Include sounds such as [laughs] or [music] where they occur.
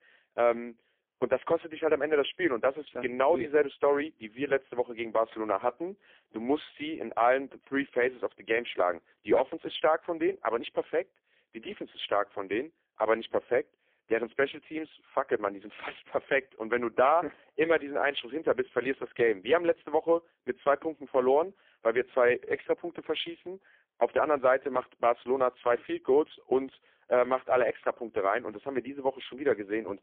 Ähm, und das kostet dich halt am Ende das Spiel. Und das ist das genau geht. dieselbe Story, die wir letzte Woche gegen Barcelona hatten. Du musst sie in allen three Phases of the Game schlagen. Die Offense ist stark von denen, aber nicht perfekt. Die Defense ist stark von denen, aber nicht perfekt. Deren Special Teams, fuck it, man, die sind fast perfekt. Und wenn du da [laughs] immer diesen Einschritt hinter bist, verlierst das Game. Wir haben letzte Woche mit zwei Punkten verloren, weil wir zwei extra Punkte verschießen. Auf der anderen Seite macht Barcelona zwei Field Goals und äh, macht alle Extrapunkte rein. Und das haben wir diese Woche schon wieder gesehen. Und